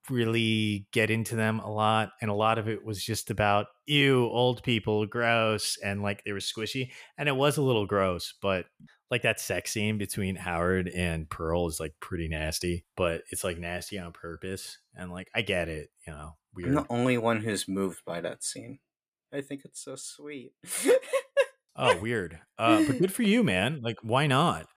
really get into them a lot. And a lot of it was just about you old people, gross, and like they were squishy. And it was a little gross, but like that sex scene between Howard and Pearl is like pretty nasty, but it's like nasty on purpose. And like I get it, you know. Weird I'm the only one who's moved by that scene. I think it's so sweet. oh, weird. Uh but good for you, man. Like, why not?